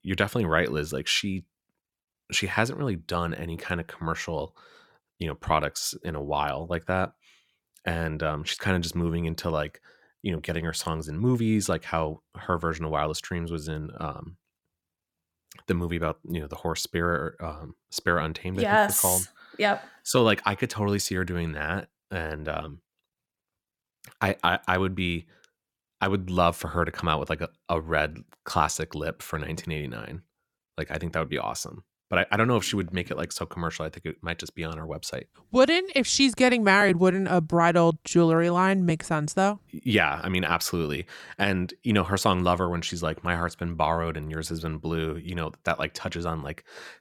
you're definitely right liz like she she hasn't really done any kind of commercial you know products in a while like that and um she's kind of just moving into like you know getting her songs in movies like how her version of wireless dreams was in um the movie about you know the horse spirit um spirit untamed yes. that called yep so like i could totally see her doing that and um i i i would be i would love for her to come out with like a, a red classic lip for 1989 like i think that would be awesome but I, I don't know if she would make it like so commercial i think it might just be on her website wouldn't if she's getting married wouldn't a bridal jewelry line make sense though yeah i mean absolutely and you know her song lover when she's like my heart's been borrowed and yours has been blue you know that like touches on like